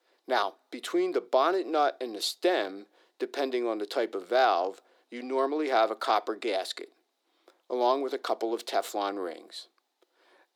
Now, between the bonnet nut and the stem, depending on the type of valve, you normally have a copper gasket, along with a couple of Teflon rings.